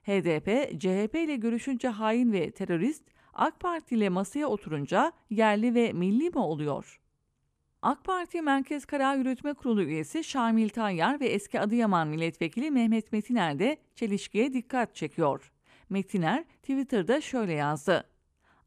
HDP CHP ile görüşünce hain ve terörist, AK Parti ile masaya oturunca yerli ve milli mi oluyor? AK Parti Merkez Karar Yürütme Kurulu üyesi Şamil Tayyar ve eski Adıyaman Milletvekili Mehmet Metiner de çelişkiye dikkat çekiyor. Metiner Twitter'da şöyle yazdı: